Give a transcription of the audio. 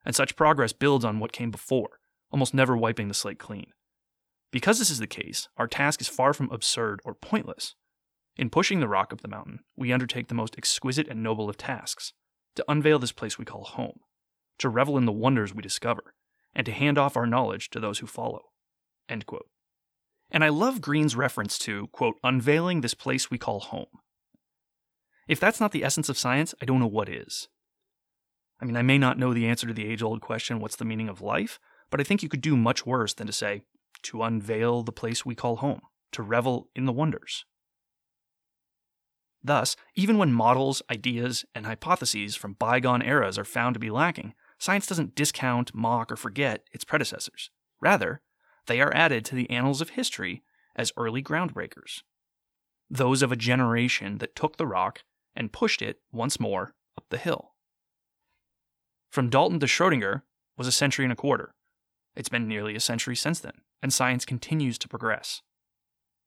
and such progress builds on what came before almost never wiping the slate clean because this is the case our task is far from absurd or pointless in pushing the rock up the mountain we undertake the most exquisite and noble of tasks to unveil this place we call home to revel in the wonders we discover and to hand off our knowledge to those who follow End quote. and i love green's reference to quote, unveiling this place we call home. if that's not the essence of science i don't know what is i mean i may not know the answer to the age old question what's the meaning of life but i think you could do much worse than to say to unveil the place we call home to revel in the wonders thus even when models ideas and hypotheses from bygone eras are found to be lacking science doesn't discount mock or forget its predecessors rather they are added to the annals of history as early groundbreakers those of a generation that took the rock and pushed it once more up the hill from dalton to schrodinger was a century and a quarter it's been nearly a century since then and science continues to progress